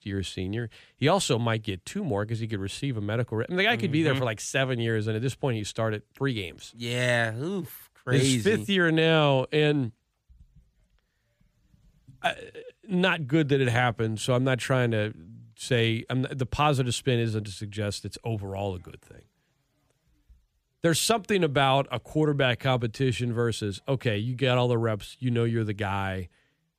year senior. He also might get two more because he could receive a medical. Rec- I mean, the guy mm-hmm. could be there for like seven years, and at this point he started three games. Yeah, oof, crazy his fifth year now and. Uh, not good that it happened so i'm not trying to say I'm not, the positive spin isn't to suggest it's overall a good thing there's something about a quarterback competition versus okay you get all the reps you know you're the guy